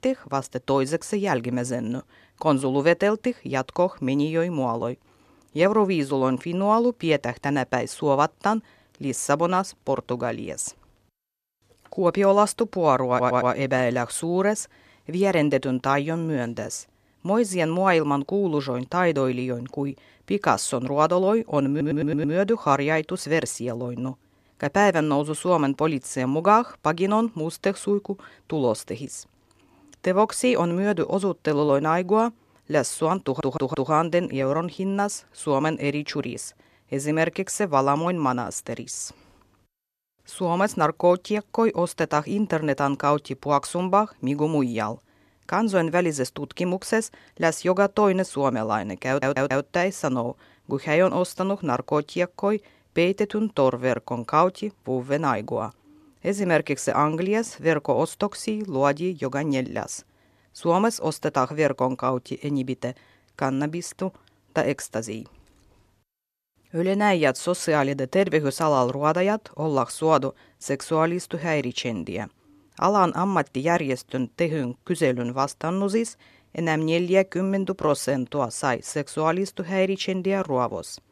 vasta toiseksi jälkimmäisen, konsulu suluveteltiin jatkoon meni joi Euroviisuloin finuolu pietä Lisabonas suovattan Lissabonas, Portugalias. Kuopiolastu suures, vierendetyn tajon myöntes moisien muailman kuulujoin taidoilijoin kuin Picasson ruodoloi on myödy harjaitus versieloinnu. päivän nousu Suomen poliitseen mukaan paginon mustehsuiku tulostehis. Tevoksi on myödy osutteluloin aigua läs suon tuhanden euron hinnas Suomen eri churis, esimerkiksi valamoin manasteris. Suomessa narkotiekkoi ostetaan internetan kauti puaksumpaa, migu muijalla kansainvälisessä tutkimuksessa läs joka toinen suomalainen käyttäjä sanoo, kun he on ostanut narkotiakkoja peitetyn torverkon kautta puhuvan Esimerkiksi Angliassa verkoostoksi luodi joka neljäs. Suomessa ostetaan verkon kautta enibite kannabistu tai ekstasi. Yle sosiaalide sosiaali- ja terveysalalla ruodajat seksuaalistu alan ammattijärjestön tehyn kyselyn vastannusis enää 40 prosentua sai seksuaalistu häiritsendiä ruovos.